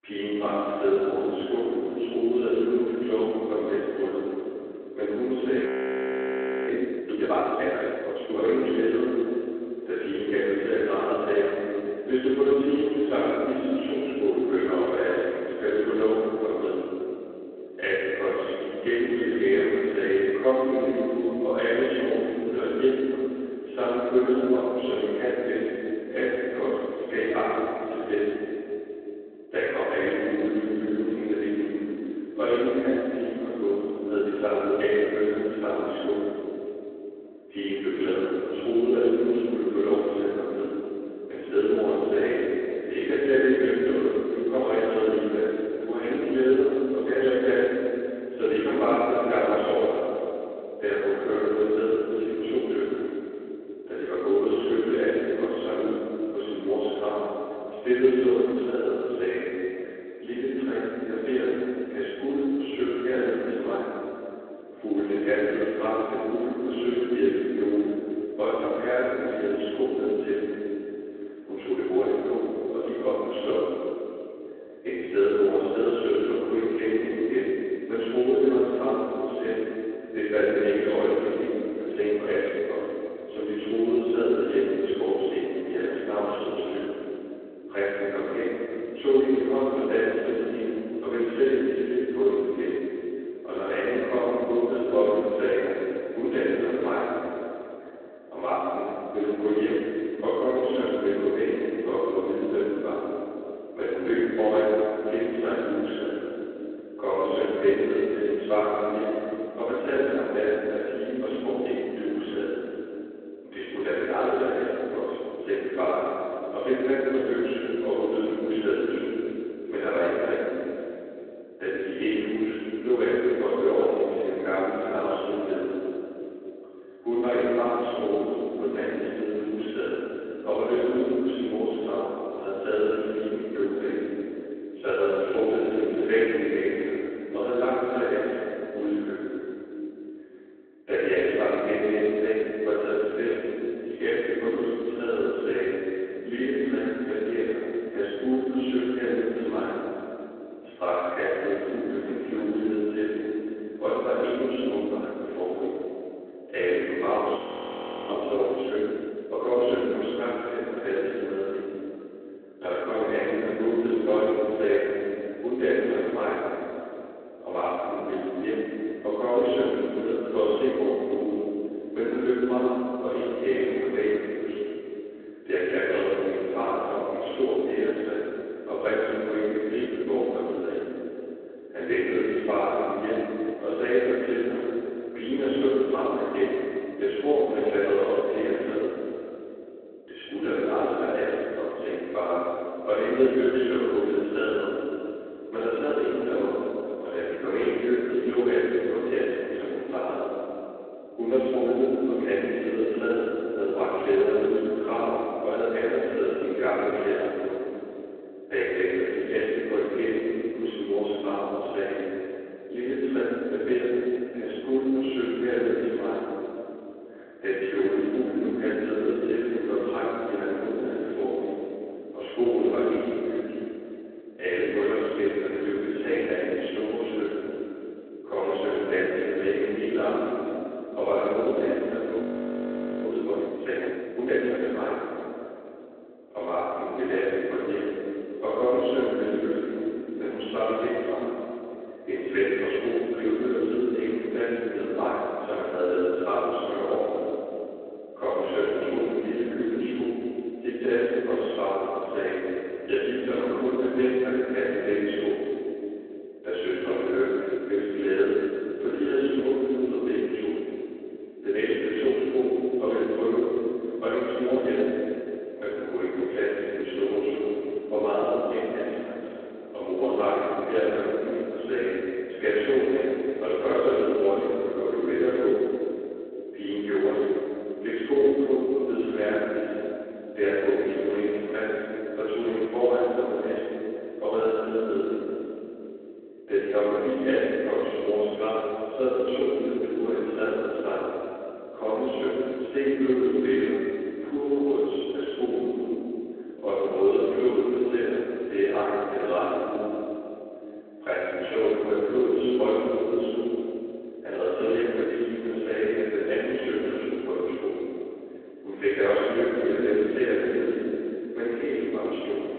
Pigen bragte stedmoren skålen og troede, at hun nu fik lov at komme med til brylluppet. Men hun sagde, du bliver bare til latter, Askepot. Du har jo ingen klæder. Da pigen gav sig til at græde, sagde hun, hvis du på en time kan samle disse to skålbønder op af asken, skal du få lov at komme med. Askepot gik igen ud i haven og sagde, kom mine duer og alle små fugle og hjælp mig. Saml bønderne op, som I kan bedst. Askepot skal i aften til fest. Da kom alle fuglene flyvende ind af vinduet, og inden en halv time var gået, havde de samlet alle bønderne sammen i skålen. Pigen blev glad og troede, at hun nu skulle få lov til at komme med, men stedmoren sagde, det kan slet ikke nytte noget, du kommer ikke med alligevel. Du har ingen klæder og kan heller ikke danse, så vi kom bare til at skamme os over dig. Derpå kørte hun afsted med sine to døtre. Da de var gået, skyndte Askepot sig ud på sin mors grav, stillede sig under træet og sagde, Lille træ, jeg beder dig, kast guld og sølv herned til mig. Fuglene kastede straks en guld og sølvindvirket kjole og et par perlebroderede sko ned til hende. Hun tog det hurtigt på og gik op på slottet. Hendes stedmor og stedsøstre kunne ikke kende hende igen, men troede, det var en fremmed prinsesse. Det faldt dem ikke et øjeblik ind at tænke på Askepot, som de troede sad derhjemme ved skorstenen i alt snavset og støvet. Prinsen kom hen, tog hende i hånden og dansede med hende, og ville slet ikke give slip på hende igen. Og når en anden kom og bukkede for hende, sagde han, hun danser med mig. Om aftenen ville hun gå hjem, og kongesønnen ville gå med hende for at få at vide, hvem hun var. Men hun løb foran ham og gemte sig i dueslaget. Kongesønnen ventede til hendes far kom hjem, og fortalte ham da, at pigen var sprunget ind i dueslaget. Det skulle da vel aldrig være askepot, tænkte faren og fik fat på en økse og hukkede dueslaget i tu, men der var ingen derinde. Da de gik ind i huset, lå Askepot ved ovnen i sine gamle snavsede klæder. Hun var i en fart sprunget ud på den anden side af dueslaget og var løbet ud på sin mors grav og havde taget sin fine kjole af. Så havde hun trukket i sine sædvanlige laser og havde lagt sig i asken ude i køkkenet. Da de alle sammen igen næste dag var taget til festen, gik Askepot ud til træet og sagde, Lille træ, jeg beder dig, kast guld og sølv herned til mig. Straks kastede fuglen en kjole ned til hende, og den var endnu smukkere end den forrige. Alle forbavsede sig over hendes skønhed, og kongesønnen kom straks hen og dansede med hende. Når der kom en anden og bukkede for hende, sagde han, hun danser med mig. Om aftenen ville hun hjem, og kongesønnen gik med for at se, hvor hun boede, men hun løb fra ham og ind i haven og bag ved huset. Der klatrede hun i en fart op i et stort pæretræ, og prinsen kunne ikke begribe, hvor hun var blevet af. Han ventede til faren kom hjem og sagde så til ham, Pigen er sluppet fra mig igen. Jeg tror, hun er klatret op i pæretræet. Det skulle da vel aldrig være askepot, tænkte faren, og hentede en økse og huggede træet om. Men der sad ingen deroppe, og da de kom ind i køkkenet, lå askepot i asken, som hun plejede. Hun var sprunget ned på den anden side af træet, havde bragt klæderne ud på graven og havde addertaget taget sin gamle pjalter på. Dagen efter gik Aske på igen ud på sin mors grav og sagde, Lille træ, jeg beder dig, kast guld og sølv herned til mig. Den kjole nu kastede ned til hende var prægtigere end nogen af de forrige, og skoene var helt forgyldt. Alle bryllupsgæsterne blev betaget af hendes store skønhed. Kongesønnen dansede med hende hele aftenen, og var der nogen anden, der bukkede for hende, sagde han, hun danser med mig. Om aftenen ville Aske på et hjem, og kongesønnen ville følge hende, men hun slap igen fra ham. Hendes venstre sko blev imidlertid hængende fast i noget baj, som man havde lavet trappen smør over med. Kongesønnen tog den lille gyldne sko, gik til Askepots far og sagde, jeg gifter mig kun med den, der kan passe denne sko. Da søstrene hørte det, blev de glade, for de havde smukke fødder begge to, den ældste tog skoen og ville prøve den, og hendes mor hjælp hende, men hun kunne ikke få plads til den store tog, hvor meget hun end anstrengte sig, og moren rakte hende derfor en kniv og sagde, skat toen af, når du først er blevet dronning, behøver du ikke at gå. Pigen gjorde det, fik skoen på og bed smerten i sig. Derpå gik hun ind til prinsen, der tog hende foran sig på hesten og redde sted med hende. Da de kom forbi Askepots mors grav, sad der to hvide duer i træet og sang kongesøn, se blodet væller, purpurrødt af skoen ud, og den røde flod fortæller, det er ej den rette brud. Prinsen så nu, at blodet strømmede ud af skoen. Han red så hjem med pigen og sagde, at den anden søster skulle prøve skoen. Hun fik da også lykkelig at ned i den, men helen var for stor.